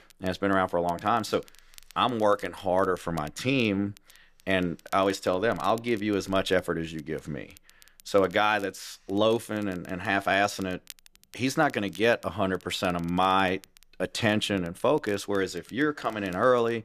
And it's been around for a long time. So I'm working harder for my team. And I always tell them, I'll give you as much effort as you give me. So a guy that's loafing and, and half assing it, he's not going to get 100% of my attention and focus. Whereas if you're coming in early,